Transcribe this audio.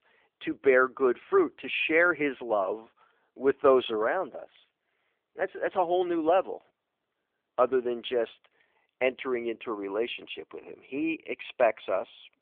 to bear good fruit, to share his love with those around us. That's, that's a whole new level other than just entering into a relationship with him. He expects us,